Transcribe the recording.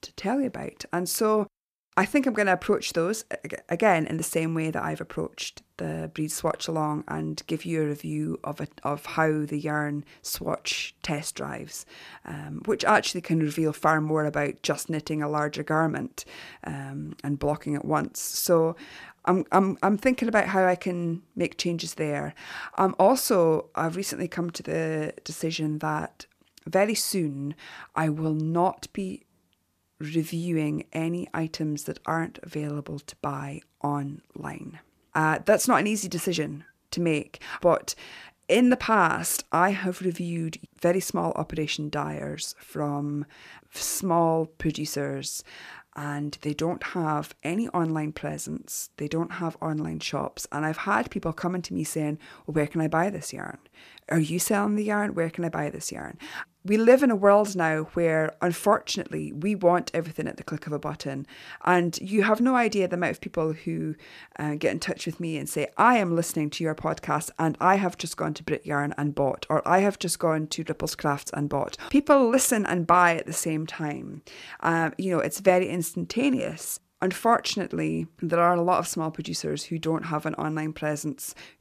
to tell you about. And so I think I'm going to approach those again in the same way that I've approached the breed swatch along and give you a review of it of how the yarn swatch test drives, um, which actually can reveal far more about just knitting a larger garment um, and blocking it once. So i I'm, I'm I'm thinking about how I can make changes there i'm um, also I've recently come to the decision that very soon I will not be reviewing any items that aren't available to buy online uh that's not an easy decision to make, but in the past, I have reviewed very small operation dyers from small producers. And they don't have any online presence, they don't have online shops. And I've had people coming to me saying, well, Where can I buy this yarn? Are you selling the yarn? Where can I buy this yarn? We live in a world now where, unfortunately, we want everything at the click of a button. And you have no idea the amount of people who uh, get in touch with me and say, I am listening to your podcast and I have just gone to Brit Yarn and bought, or I have just gone to Ripples Crafts and bought. People listen and buy at the same time. Um, You know, it's very instantaneous. Unfortunately, there are a lot of small producers who don't have an online presence,